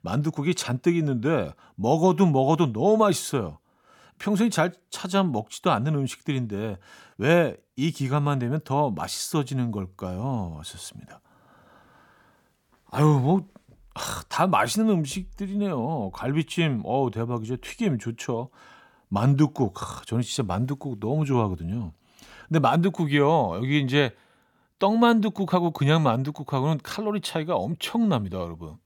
만두국이 잔뜩 있는데 먹어도 먹어도 너무 맛있어요. 평소에 잘 찾아 먹지도 않는 음식들인데 왜이 기간만 되면 더 맛있어지는 걸까요? 하셨습니다. 아유 뭐. 하, 다 맛있는 음식들이네요. 갈비찜, 어우 대박이죠. 튀김 좋죠. 만둣국 저는 진짜 만둣국 너무 좋아하거든요. 근데 만둣국이요 여기 이제 떡만둣국하고 그냥 만둣국하고는 칼로리 차이가 엄청납니다, 여러분. 예,